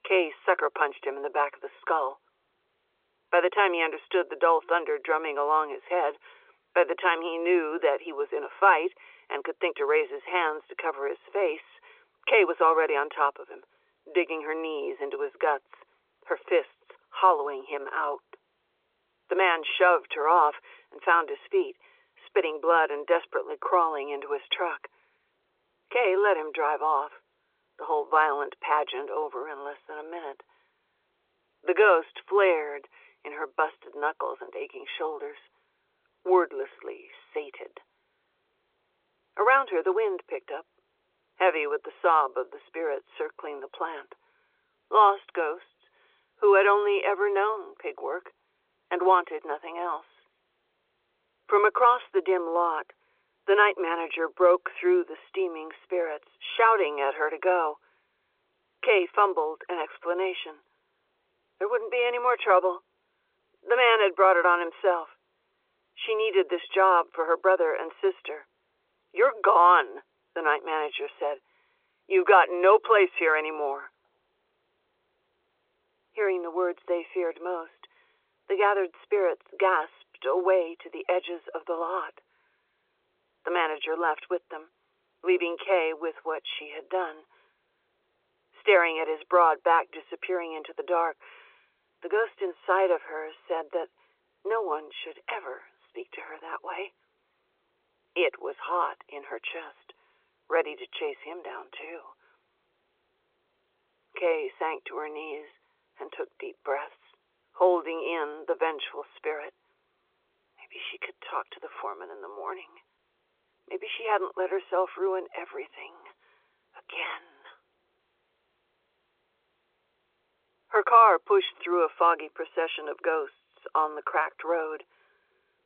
Kay sucker punched him in the back of the skull. By the time he understood the dull thunder drumming along his head, by the time he knew that he was in a fight and could think to raise his hands to cover his face, Kay was already on top of him, digging her knees into his guts, her fists hollowing him out. The man shoved her off and found his feet, spitting blood and desperately crawling into his truck. Kay let him drive off, the whole violent pageant over in less than a minute. The ghost flared in her busted knuckles and aching shoulders, wordlessly sated. Around her, the wind picked up, heavy with the sob of the spirits circling the plant. Lost ghosts who had only ever known pig work. And wanted nothing else. From across the dim lot, the night manager broke through the steaming spirits, shouting at her to go. Kay fumbled an explanation. There wouldn't be any more trouble. The man had brought it on himself. She needed this job for her brother and sister. You're gone, the night manager said. You've got no place here anymore. Hearing the words they feared most, the gathered spirits gasped away to the edges of the lot. The manager left with them, leaving Kay with what she had done. Staring at his broad back disappearing into the dark, the ghost inside of her said that no one should ever speak to her that way. It was hot in her chest, ready to chase him down, too. Kay sank to her knees and took deep breaths. Holding in the vengeful spirit. Maybe she could talk to the foreman in the morning. Maybe she hadn't let herself ruin everything again. Her car pushed through a foggy procession of ghosts on the cracked road.